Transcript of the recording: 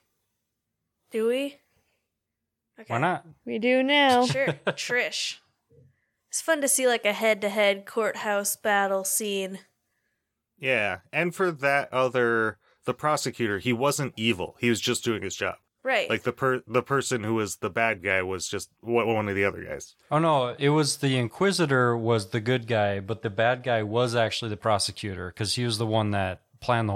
Do we? Okay. why not we do now sure. trish it's fun to see like a head-to-head courthouse battle scene yeah and for that other the prosecutor he wasn't evil he was just doing his job right like the per the person who was the bad guy was just one of the other guys oh no it was the inquisitor was the good guy but the bad guy was actually the prosecutor because he was the one that planned the